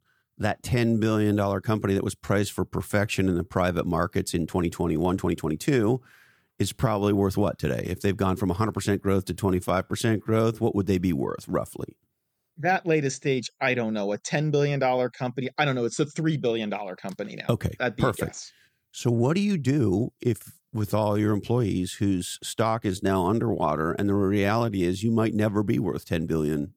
that $10 billion company that was priced for perfection in the private markets in 2021, 2022 is probably worth what today? If they've gone from 100% growth to 25% growth, what would they be worth roughly? That latest stage, I don't know, a $10 billion company, I don't know, it's a $3 billion company now. Okay, That'd be perfect. So what do you do if, with all your employees whose stock is now underwater, and the reality is you might never be worth ten billion